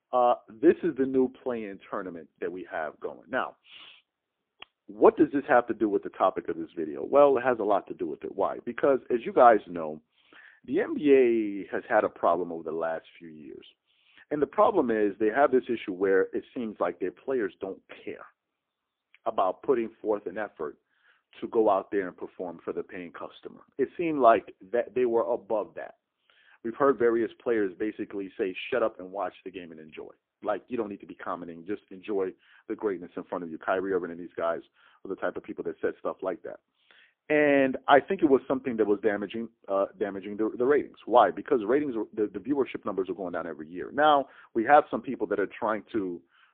Uh, this is the new play tournament that we have going now what does this have to do with the topic of this video? well it has a lot to do with it why? because as you guys know the NBA has had a problem over the last few years and the problem is they have this issue where it seems like their players don't care about putting forth an effort to go out there and perform for the paying customer. It seemed like that they were above that. We've heard various players basically say, shut up and watch the game and enjoy. Like, you don't need to be commenting. Just enjoy the greatness in front of you. Kyrie Irving and these guys are the type of people that said stuff like that. And I think it was something that was damaging uh, damaging the, the ratings. Why? Because ratings, were, the, the viewership numbers are going down every year. Now, we have some people that are trying to, uh, uh,